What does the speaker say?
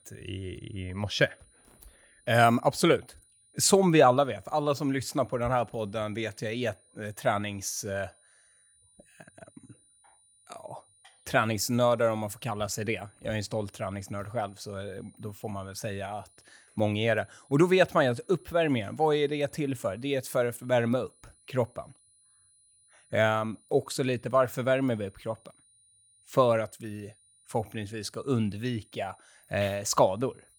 i, i morse? Um, absolut. Som vi alla vet, alla som lyssnar på den här podden vet jag är tränings, uh, um, ja, träningsnördar om man får kalla sig det. Jag är en stolt träningsnörd själv så uh, då får man väl säga att många är det. Och då vet man ju att uppvärmningen, vad är det jag till för? Det är för att värma upp kroppen. Um, också lite varför värmer vi upp kroppen? för att vi förhoppningsvis ska undvika eh, skador.